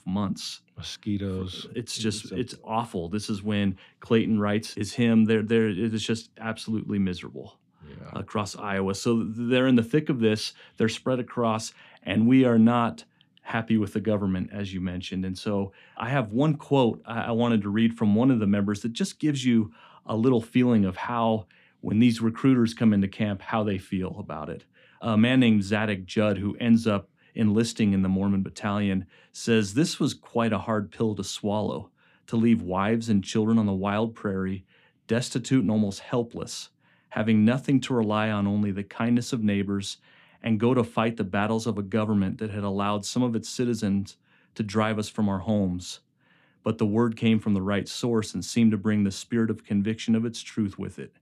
months. Mosquitoes. It's just. It's, it's awful. This is when Clayton writes. Is him there? There. It's just absolutely miserable yeah. across Iowa. So they're in the thick of this. They're spread across, and we are not happy with the government as you mentioned and so i have one quote i wanted to read from one of the members that just gives you a little feeling of how when these recruiters come into camp how they feel about it a man named zadok judd who ends up enlisting in the mormon battalion says this was quite a hard pill to swallow to leave wives and children on the wild prairie destitute and almost helpless having nothing to rely on only the kindness of neighbors and go to fight the battles of a government that had allowed some of its citizens to drive us from our homes but the word came from the right source and seemed to bring the spirit of conviction of its truth with it